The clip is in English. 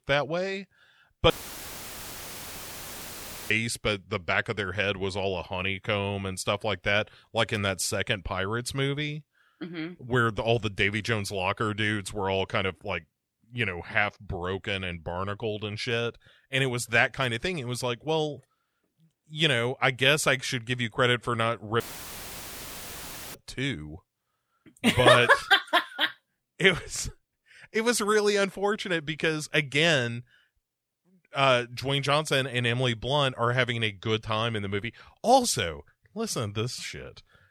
that way but face but the back of their head was all a honeycomb and stuff like that like in that second pirates movie mm-hmm. where the, all the davy jones locker dudes were all kind of like you know half broken and barnacled and shit and it was that kind of thing it was like well you know i guess i should give you credit for not ripping but two but it was it was really unfortunate because again uh dwayne johnson and emily blunt are having a good time in the movie also listen to this shit